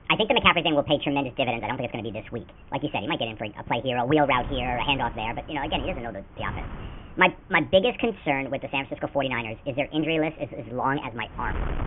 I think the McCaffrey thing will pay tremendous dividends. I don't think it's going to be this week. Like you said, he might get in for a play here, a wheel route here, or a handoff there. But, you know, again, he doesn't know the the offense. My my biggest concern with the San Francisco 49ers is their injury list is as long as my arm,